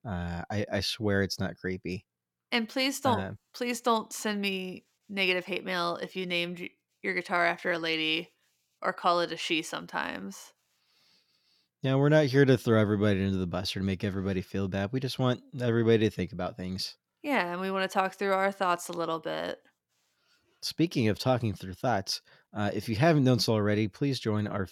i i swear it's not creepy and please don't uh, please don't send me negative hate mail if you named your guitar after a lady or call it a she sometimes yeah we're not here to throw everybody into the bus or to make everybody feel bad we just want everybody to think about things yeah, and we want to talk through our thoughts a little bit. Speaking of talking through thoughts, uh, if you haven't done so already, please join our